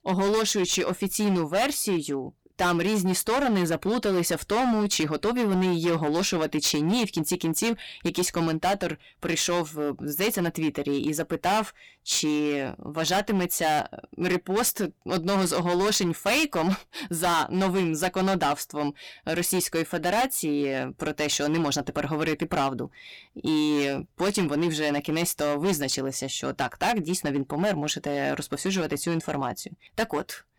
оголошуючи офіційну версію, там різні сторони заплуталися в тому, чи готові вони її оголошувати чи ні. І в кінці кінців якийсь коментатор прийшов, здається, на Твіттері і запитав. Чи вважатиметься репост одного з оголошень фейком за новим законодавством Російської Федерації про те, що не можна тепер говорити правду? І потім вони вже на кінець-то визначилися, що так, так, дійсно він помер, можете розповсюджувати цю інформацію. Так, от,